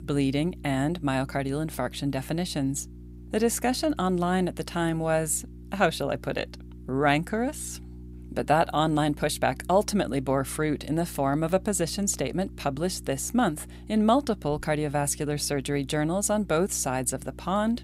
bleeding, and myocardial infarction definitions. The discussion online at the time was, how shall I put it, rancorous. But that online pushback ultimately bore fruit in the form of a position statement published this month in multiple cardiovascular surgery journals on both sides of the pond,